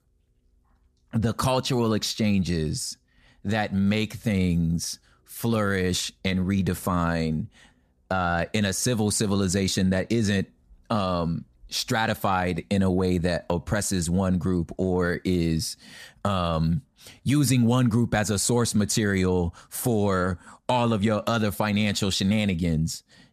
the cultural exchanges that make things flourish and redefine uh in a civil civilization that isn't um stratified in a way that oppresses one group or is um using one group as a source material for all of your other financial shenanigans